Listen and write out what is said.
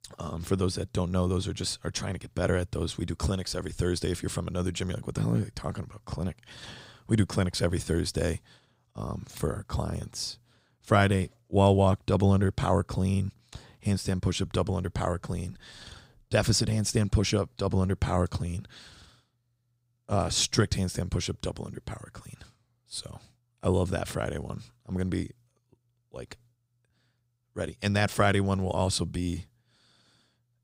Um, for those that don't know, those are just are trying to get better at those. We do clinics every Thursday. If you're from another gym, you're like, what the hell are they talking about? Clinic. We do clinics every Thursday um, for our clients. Friday, wall walk, double under, power clean. Handstand push up, double under, power clean. Deficit handstand push up, double under, power clean. Uh, strict handstand pushup, double under power clean. So I love that Friday one. I'm gonna be like ready. And that Friday one will also be